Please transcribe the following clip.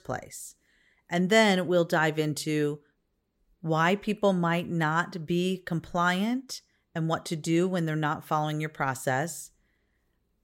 place. And then we'll dive into why people might not be compliant and what to do when they're not following your process,